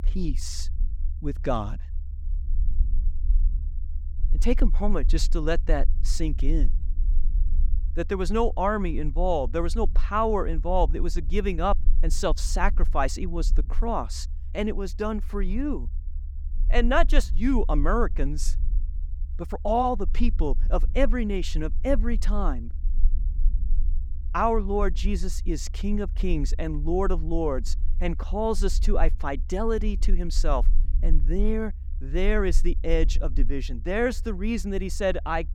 peace with God. And take a moment just to let that sink in. That there was no army involved, there was no power involved, it was a giving up and self sacrifice. It was the cross, and it was done for you, and not just you, Americans, but for all the people of every nation of every time. Our Lord Jesus is King of Kings and Lord of Lords, and calls us to a fidelity to Himself, and there. There is the edge of division. There's the reason that he said, I